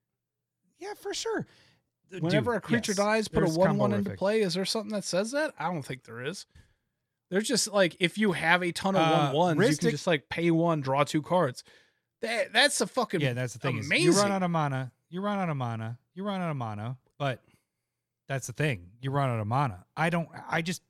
yeah, for sure. Whenever, Whenever a creature yes. dies, There's put a one, one into play. Is there something that says that? I don't think there is. There's just like, if you have a ton of uh, one, Ristic... you can just like pay one, draw two cards. That, that's the fucking, yeah, that's the thing. Amazing. You run out of mana. You run out of mana. You run out of mana, but that's the thing. You run out of mana. I don't I just